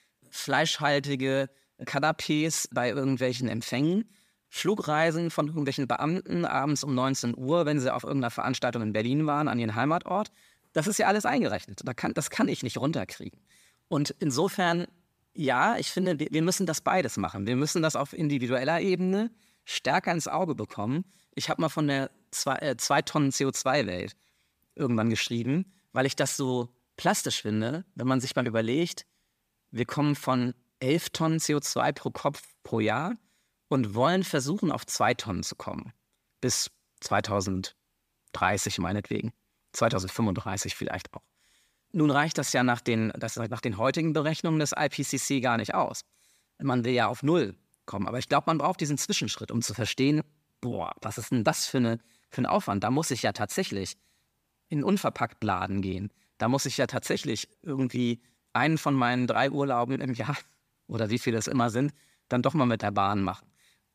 fleischhaltige Kadapes bei irgendwelchen Empfängen, Flugreisen von irgendwelchen Beamten abends um 19 Uhr, wenn sie auf irgendeiner Veranstaltung in Berlin waren, an ihren Heimatort. Das ist ja alles eingerechnet. Da kann, das kann ich nicht runterkriegen. Und insofern ja ich finde wir müssen das beides machen. wir müssen das auf individueller Ebene stärker ins Auge bekommen. Ich habe mal von der 2 zwei, äh, zwei Tonnen CO2 Welt irgendwann geschrieben, weil ich das so plastisch finde, wenn man sich mal überlegt wir kommen von 11 Tonnen CO2 pro Kopf pro Jahr und wollen versuchen auf zwei Tonnen zu kommen bis 2030 meinetwegen 2035 vielleicht auch. Nun reicht das ja nach den, das ist nach den heutigen Berechnungen des IPCC gar nicht aus. Man will ja auf Null kommen. Aber ich glaube, man braucht diesen Zwischenschritt, um zu verstehen, boah, was ist denn das für, eine, für ein Aufwand? Da muss ich ja tatsächlich in Unverpackt Unverpacktladen gehen. Da muss ich ja tatsächlich irgendwie einen von meinen drei Urlauben im Jahr oder wie viele es immer sind, dann doch mal mit der Bahn machen.